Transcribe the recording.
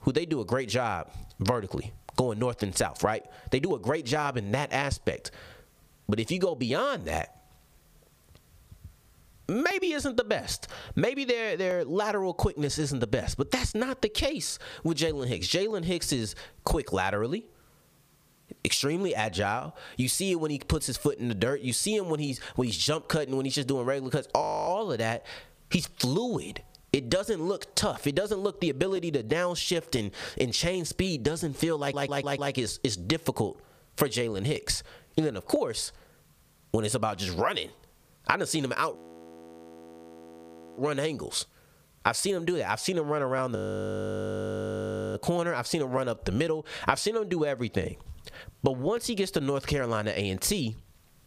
who they do a great job. Vertically, going north and south, right? They do a great job in that aspect, but if you go beyond that, maybe isn't the best. Maybe their their lateral quickness isn't the best, but that's not the case with Jalen Hicks. Jalen Hicks is quick laterally, extremely agile. You see it when he puts his foot in the dirt. You see him when he's when he's jump cutting, when he's just doing regular cuts. All of that, he's fluid. It doesn't look tough. It doesn't look the ability to downshift and, and chain speed doesn't feel like it's, it's difficult for Jalen Hicks. And then, of course, when it's about just running, I've seen him outrun angles. I've seen him do that. I've seen him run around the corner. I've seen him run up the middle. I've seen him do everything. But once he gets to North Carolina a AT,